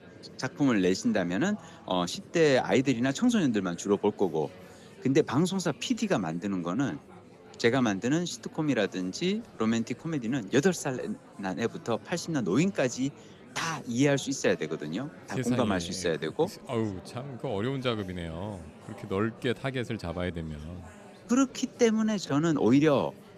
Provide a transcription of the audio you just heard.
작품을 내신다면은 어, 10대 아이들이나 청소년들만 주로 볼 거고. 근데 방송사 PD가 만드는 거는 제가 만드는 시트콤이라든지 로맨틱 코미디는 8살 난 애부터 80난 노인까지 다 이해할 수 있어야 되거든요. 다 공감할 수 있어야 그것이, 되고. 아우, 참그 어려운 작업이네요. 그렇게 넓게 타겟을 잡아야 되면 그렇기 때문에 저는 오히려